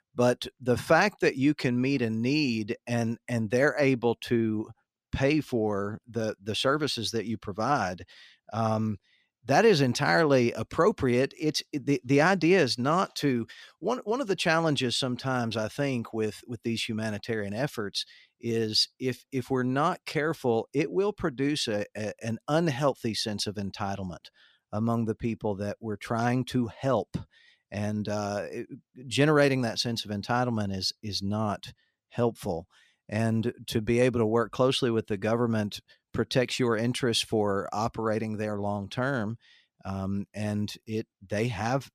but the fact that you can meet a need and and they're able to pay for the the services that you provide. Um, that is entirely appropriate it's the, the idea is not to one, one of the challenges sometimes i think with with these humanitarian efforts is if if we're not careful it will produce a, a, an unhealthy sense of entitlement among the people that we're trying to help and uh, it, generating that sense of entitlement is is not helpful and to be able to work closely with the government protects your interest for operating there long term um, and it, they, have,